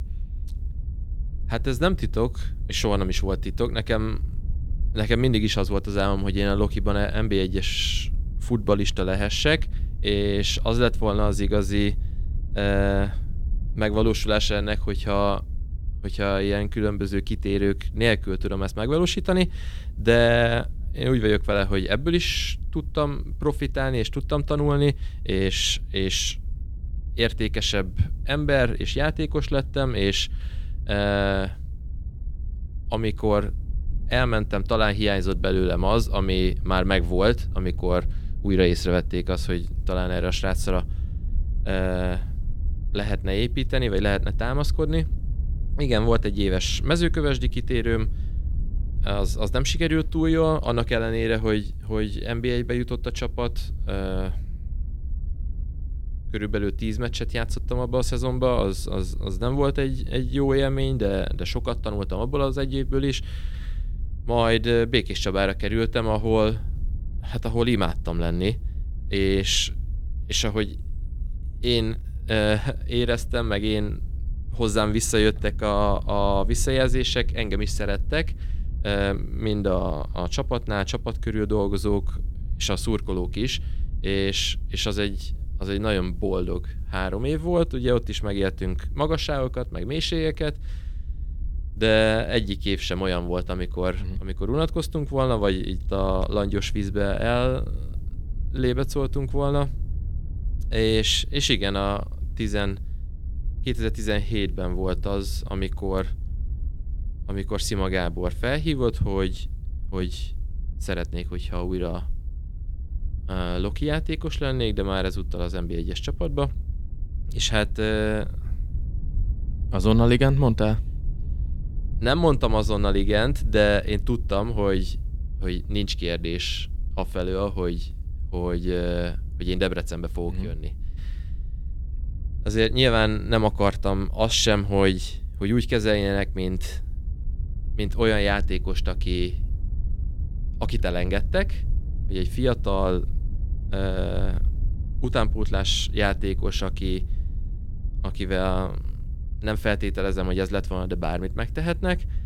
Hát ez nem titok, és soha nem is volt titok. Nekem, nekem mindig is az volt az álmom, hogy én a Loki-ban MB1-es futbalista lehessek, és az lett volna az igazi eh, megvalósulás ennek, hogyha, hogyha ilyen különböző kitérők nélkül tudom ezt megvalósítani, de én úgy vagyok vele, hogy ebből is tudtam profitálni, és tudtam tanulni, és, és értékesebb ember, és játékos lettem, és eh, amikor elmentem, talán hiányzott belőlem az, ami már megvolt, amikor újra észrevették azt, hogy talán erre a srácra lehetne építeni, vagy lehetne támaszkodni. Igen, volt egy éves mezőkövesdi kitérőm, az, az nem sikerült túl jól, annak ellenére, hogy, hogy NBA-be jutott a csapat. Körülbelül tíz meccset játszottam abban a szezonban, az, az, az, nem volt egy, egy jó élmény, de, de sokat tanultam abból az egy évből is. Majd Békés Csabára kerültem, ahol, hát ahol imádtam lenni, és, és ahogy én e, éreztem, meg én hozzám visszajöttek a, a visszajelzések, engem is szerettek, e, mind a, a, csapatnál, csapat körül a dolgozók, és a szurkolók is, és, és, az, egy, az egy nagyon boldog három év volt, ugye ott is megéltünk magasságokat, meg mélységeket, de egyik év sem olyan volt, amikor, uh-huh. amikor, unatkoztunk volna, vagy itt a langyos vízbe ellébecoltunk volna. És, és igen, a 10, 2017-ben volt az, amikor, amikor Szima Gábor felhívott, hogy, hogy szeretnék, hogyha újra uh, Loki játékos lennék, de már ezúttal az NB1-es csapatba. És hát... Uh... Azonnal igent mondta nem mondtam azonnal igent, de én tudtam, hogy, hogy nincs kérdés afelől, hogy, hogy, hogy, én Debrecenbe fogok mm. jönni. Azért nyilván nem akartam azt sem, hogy, hogy, úgy kezeljenek, mint, mint olyan játékost, aki, akit elengedtek, hogy egy fiatal uh, utánpótlás játékos, aki, akivel nem feltételezem, hogy ez lett volna, de bármit megtehetnek.